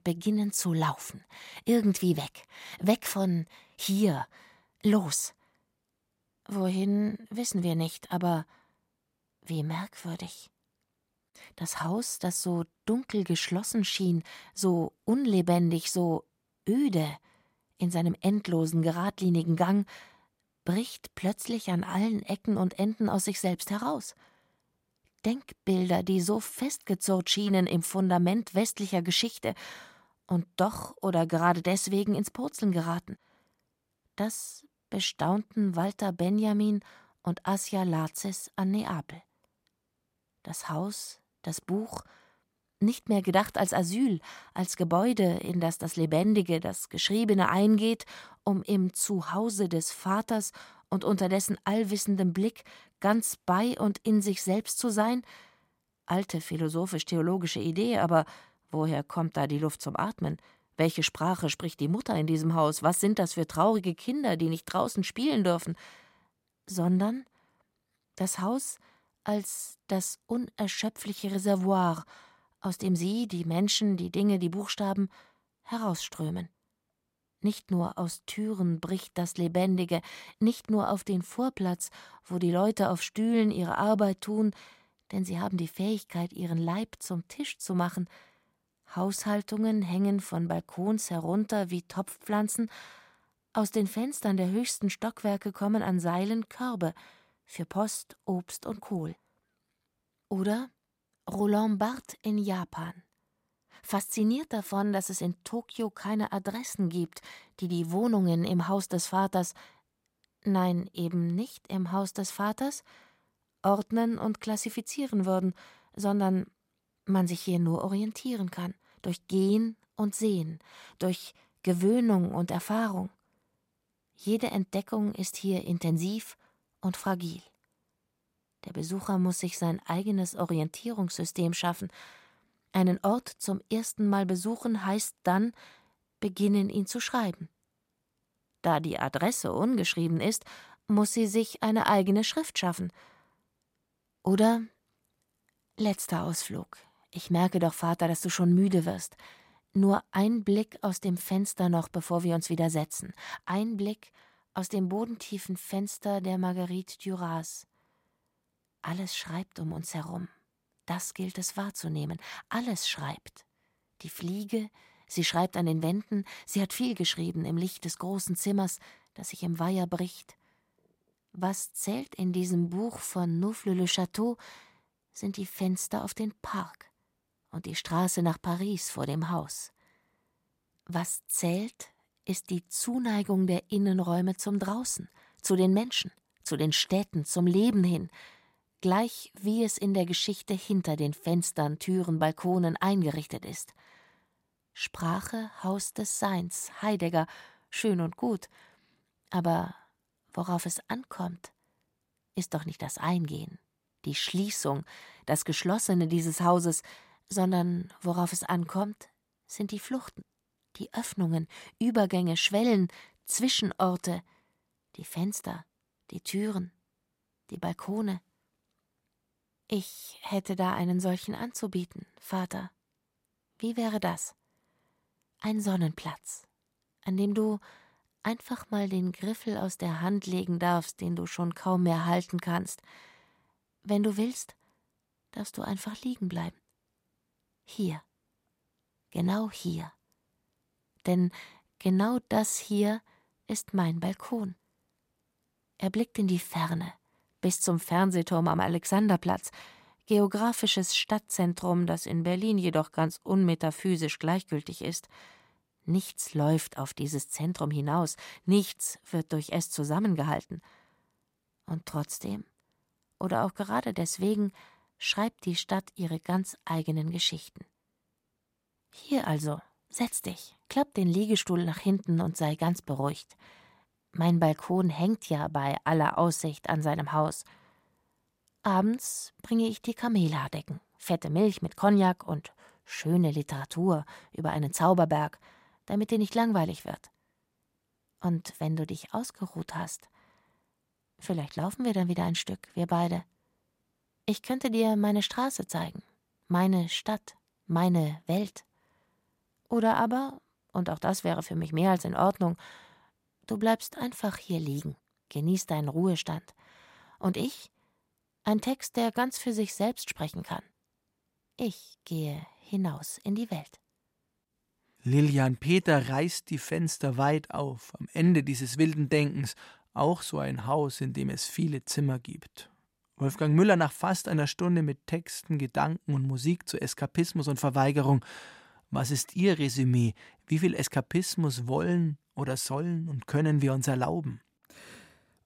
beginnen zu laufen. Irgendwie weg. Weg von hier. Los. Wohin, wissen wir nicht, aber wie merkwürdig. Das Haus, das so dunkel geschlossen schien, so unlebendig, so öde in seinem endlosen geradlinigen Gang, bricht plötzlich an allen Ecken und Enden aus sich selbst heraus. Denkbilder, die so festgezurrt schienen im Fundament westlicher Geschichte und doch oder gerade deswegen ins Purzeln geraten. Das. Bestaunten Walter Benjamin und Asja Lazes an Neapel. Das Haus, das Buch, nicht mehr gedacht als Asyl, als Gebäude, in das das Lebendige, das Geschriebene eingeht, um im Zuhause des Vaters und unter dessen allwissendem Blick ganz bei und in sich selbst zu sein alte philosophisch-theologische Idee, aber woher kommt da die Luft zum Atmen? Welche Sprache spricht die Mutter in diesem Haus? Was sind das für traurige Kinder, die nicht draußen spielen dürfen? Sondern das Haus als das unerschöpfliche Reservoir, aus dem sie, die Menschen, die Dinge, die Buchstaben, herausströmen. Nicht nur aus Türen bricht das Lebendige, nicht nur auf den Vorplatz, wo die Leute auf Stühlen ihre Arbeit tun, denn sie haben die Fähigkeit, ihren Leib zum Tisch zu machen, Haushaltungen hängen von Balkons herunter wie Topfpflanzen, aus den Fenstern der höchsten Stockwerke kommen an Seilen Körbe für Post, Obst und Kohl. Oder Roland Bart in Japan. Fasziniert davon, dass es in Tokio keine Adressen gibt, die die Wohnungen im Haus des Vaters nein eben nicht im Haus des Vaters ordnen und klassifizieren würden, sondern man sich hier nur orientieren kann durch Gehen und Sehen, durch Gewöhnung und Erfahrung. Jede Entdeckung ist hier intensiv und fragil. Der Besucher muss sich sein eigenes Orientierungssystem schaffen. Einen Ort zum ersten Mal besuchen heißt dann, beginnen ihn zu schreiben. Da die Adresse ungeschrieben ist, muss sie sich eine eigene Schrift schaffen. Oder? Letzter Ausflug. Ich merke doch, Vater, dass du schon müde wirst. Nur ein Blick aus dem Fenster noch, bevor wir uns wieder setzen. Ein Blick aus dem bodentiefen Fenster der Marguerite Duras. Alles schreibt um uns herum. Das gilt es wahrzunehmen. Alles schreibt. Die Fliege, sie schreibt an den Wänden. Sie hat viel geschrieben im Licht des großen Zimmers, das sich im Weiher bricht. Was zählt in diesem Buch von Nouvelle le Château, sind die Fenster auf den Park. Und die Straße nach Paris vor dem Haus. Was zählt, ist die Zuneigung der Innenräume zum Draußen, zu den Menschen, zu den Städten, zum Leben hin, gleich wie es in der Geschichte hinter den Fenstern, Türen, Balkonen eingerichtet ist. Sprache, Haus des Seins, Heidegger, schön und gut. Aber worauf es ankommt, ist doch nicht das Eingehen, die Schließung, das Geschlossene dieses Hauses, sondern worauf es ankommt, sind die Fluchten, die Öffnungen, Übergänge, Schwellen, Zwischenorte, die Fenster, die Türen, die Balkone. Ich hätte da einen solchen anzubieten, Vater. Wie wäre das? Ein Sonnenplatz, an dem du einfach mal den Griffel aus der Hand legen darfst, den du schon kaum mehr halten kannst. Wenn du willst, darfst du einfach liegen bleiben. Hier. Genau hier. Denn genau das hier ist mein Balkon. Er blickt in die Ferne, bis zum Fernsehturm am Alexanderplatz, geografisches Stadtzentrum, das in Berlin jedoch ganz unmetaphysisch gleichgültig ist. Nichts läuft auf dieses Zentrum hinaus, nichts wird durch es zusammengehalten. Und trotzdem oder auch gerade deswegen, Schreibt die Stadt ihre ganz eigenen Geschichten. Hier also, setz dich, klapp den Liegestuhl nach hinten und sei ganz beruhigt. Mein Balkon hängt ja bei aller Aussicht an seinem Haus. Abends bringe ich die Kameladecken, fette Milch mit Kognak und schöne Literatur über einen Zauberberg, damit dir nicht langweilig wird. Und wenn du dich ausgeruht hast, vielleicht laufen wir dann wieder ein Stück, wir beide. Ich könnte dir meine Straße zeigen, meine Stadt, meine Welt. Oder aber, und auch das wäre für mich mehr als in Ordnung, du bleibst einfach hier liegen, genießt deinen Ruhestand. Und ich? Ein Text, der ganz für sich selbst sprechen kann. Ich gehe hinaus in die Welt. Lilian Peter reißt die Fenster weit auf, am Ende dieses wilden Denkens auch so ein Haus, in dem es viele Zimmer gibt. Wolfgang Müller nach fast einer Stunde mit Texten, Gedanken und Musik zu Eskapismus und Verweigerung. Was ist Ihr Resümee? Wie viel Eskapismus wollen oder sollen und können wir uns erlauben?